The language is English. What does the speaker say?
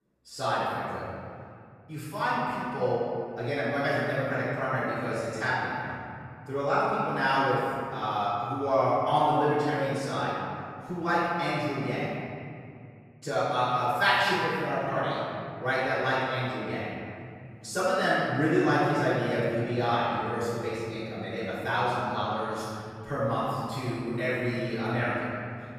side. If I could, you find people. Again, I'm going back to democratic primary because it's happening now. There are a lot of people now with uh, who are on the libertarian side who like Andrew Yang. To uh, a faction within our party, right, that like Andrew Yang. Some of them really like his idea of UBI, universal basic income, they have thousand dollars per month to every American.